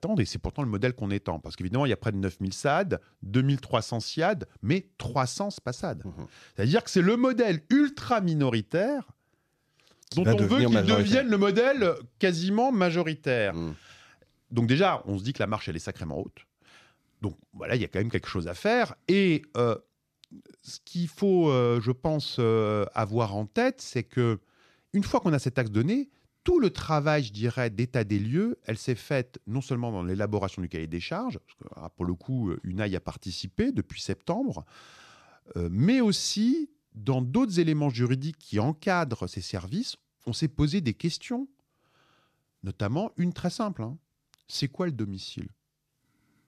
et c'est pourtant le modèle qu'on étend. Parce qu'évidemment, il y a près de 9000 SAD, 2300 SIAD, mais 300 spassades. Mmh. C'est-à-dire que c'est le modèle ultra minoritaire dont on veut qu'il devienne le modèle quasiment majoritaire. Mmh. Donc, déjà, on se dit que la marche, elle est sacrément haute. Donc, voilà, il y a quand même quelque chose à faire. Et euh, ce qu'il faut, euh, je pense, euh, avoir en tête, c'est que. Une fois qu'on a cet axe donné, tout le travail, je dirais, d'état des lieux, elle s'est faite non seulement dans l'élaboration du cahier des charges, parce que pour le coup, UNAI a participé depuis septembre, mais aussi dans d'autres éléments juridiques qui encadrent ces services, on s'est posé des questions, notamment une très simple, hein. c'est quoi le domicile